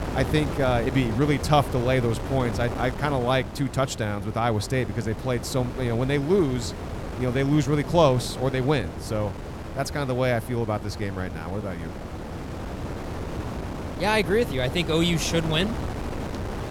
I think uh, it'd be really tough to lay those points i, I kind of like two touchdowns with iowa state because they played so you know when they lose you know they lose really close or they win so that's kind of the way i feel about this game right now what about you yeah i agree with you i think ou should win